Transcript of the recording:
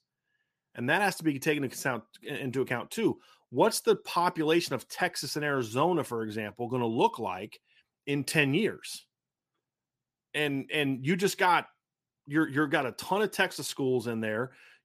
and that has to be taken into account, into account too. What's the population of Texas and Arizona, for example, going to look like in ten years? And and you just got you're you've got a ton of Texas schools in there.